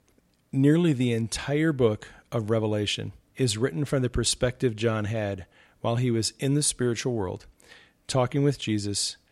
Nearly the entire book of Revelation is written from the perspective John had while he was in the spiritual world, talking with Jesus,